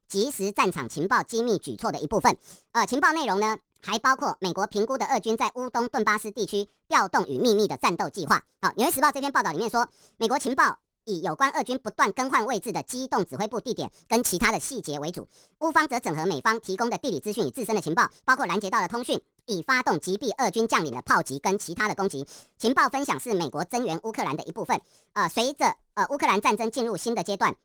及时战场情报机密举措的一部分。呃，情报内容呢，还包括美国评估的俄军在乌东顿巴斯地区。调动与秘密的战斗计划。好，《纽约时报》这篇报道里面说，美国情报以有关俄军不断更换位置的机动指挥部地点跟其他的细节为主，乌方则整合美方提供的地理资讯与自身的情报，包括拦截到的通讯，以发动击毙俄军将领的炮击跟其他的攻击。情报分享是美国增援乌克兰的一部分。呃，随着。呃，乌克兰战争进入新的阶段